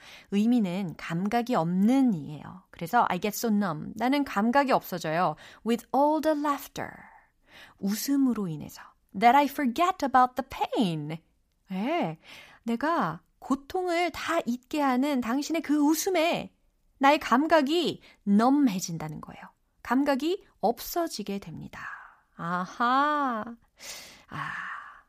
의미는 감각이 없는이에요. 그래서 I get so numb. 나는 감각이 없어져요. With all the laughter. 웃음으로 인해서. That I forget about the pain. 네, 내가 고통을 다 잊게 하는 당신의 그 웃음에 나의 감각이 넘해진다는 거예요. 감각이 없어지게 됩니다. 아하. 아